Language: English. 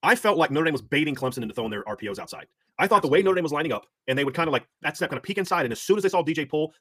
I felt like Notre Dame was baiting Clemson into throwing their RPOs outside. I thought Absolutely. the way Notre Dame was lining up and they would kind of like that snap kind of peek inside. And as soon as they saw DJ pull,